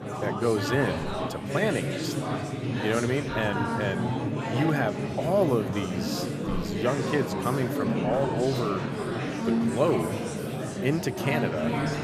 that goes in to planning this thing you know what I mean and and you have all of these these young kids coming from all over the globe into Canada